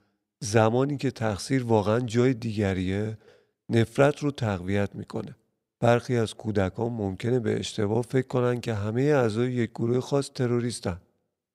زمانی که تقصیر واقعا جای دیگریه نفرت رو تقویت میکنه برخی از کودکان ممکنه به اشتباه فکر کنن که همه اعضای یک گروه خاص تروریستن